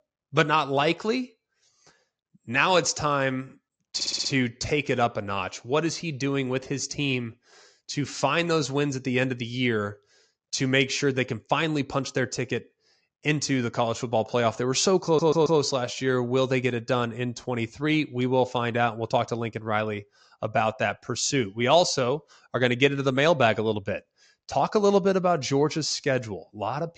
but not likely. Now it's time to take it up a notch. What is he doing with his team to find those wins at the end of the year to make sure they can finally punch their ticket into the college football playoff? They were so close last year. Will they get it done in 23? We will find out. We'll talk to Lincoln Riley about that pursuit. We also are going to get into the mailbag a little bit. Talk a little bit about Georgia's schedule. A lot of